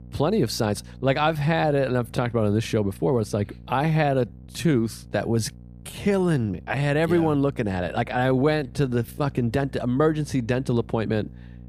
plenty of science like i've had it and i've talked about it on this show before where it's like i had a tooth that was killing me i had everyone yeah. looking at it like i went to the fucking dental emergency dental appointment